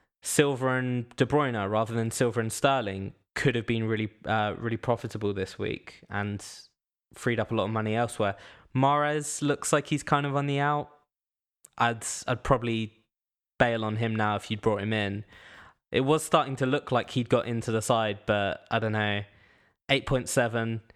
Silver and De Bruyne rather than Silver and Sterling could have been really uh, really profitable this week, and freed up a lot of money elsewhere. Mares looks like he's kind of on the out. I'd I'd probably bail on him now if you'd brought him in. It was starting to look like he'd got into the side, but I don't know. Eight point seven.